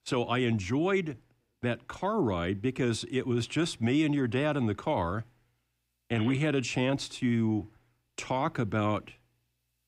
so I enjoyed that car ride because it was just me and your dad in the car, and we had a chance to talk about